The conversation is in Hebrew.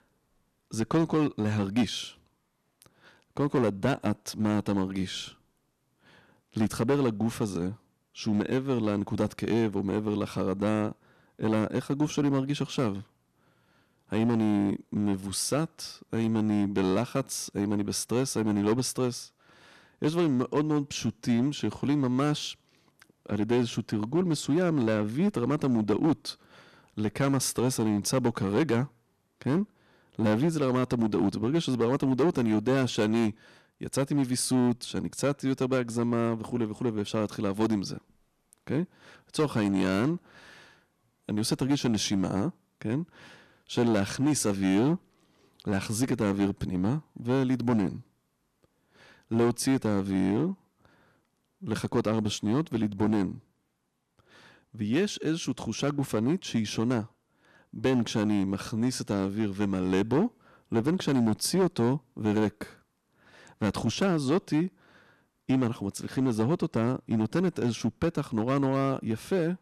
זה קודם כל להרגיש. קודם כל, לדעת מה אתה מרגיש. להתחבר לגוף הזה. שהוא מעבר לנקודת כאב או מעבר לחרדה, אלא איך הגוף שלי מרגיש עכשיו? האם אני מבוסת? האם אני בלחץ? האם אני בסטרס? האם אני לא בסטרס? יש דברים מאוד מאוד פשוטים שיכולים ממש על ידי איזשהו תרגול מסוים להביא את רמת המודעות לכמה סטרס אני נמצא בו כרגע, כן? להביא את זה לרמת המודעות. ברגע שזה ברמת המודעות, אני יודע שאני... יצאתי מוויסות, שאני קצת יותר בהגזמה וכולי וכולי, ואפשר להתחיל לעבוד עם זה, אוקיי? Okay? לצורך העניין, אני עושה תרגיל של נשימה, כן? של להכניס אוויר, להחזיק את האוויר פנימה ולהתבונן. להוציא את האוויר, לחכות ארבע שניות ולהתבונן. ויש איזושהי תחושה גופנית שהיא שונה בין כשאני מכניס את האוויר ומלא בו, לבין כשאני מוציא אותו ורק. והתחושה הזאת, אם אנחנו מצליחים לזהות אותה, היא נותנת איזשהו פתח נורא נורא יפה